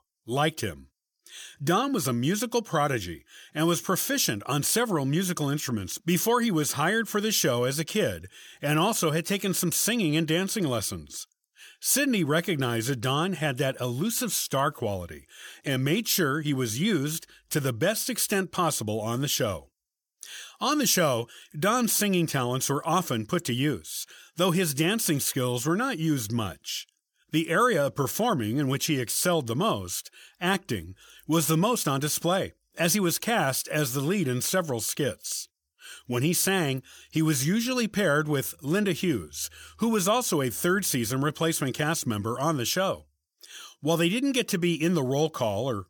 liked him. Don was a musical prodigy and was proficient on several musical instruments before he was hired for the show as a kid, and also had taken some singing and dancing lessons. Sidney recognized that Don had that elusive star quality and made sure he was used to the best extent possible on the show. On the show, Don's singing talents were often put to use, though his dancing skills were not used much. The area of performing in which he excelled the most, acting, was the most on display, as he was cast as the lead in several skits. When he sang, he was usually paired with Linda Hughes, who was also a third season replacement cast member on the show. While they didn't get to be in the roll call or